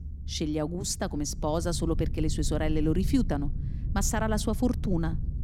Sceglie Augusta come sposa solo perché le sue sorelle lo rifiutano, ma sarà la sua fortuna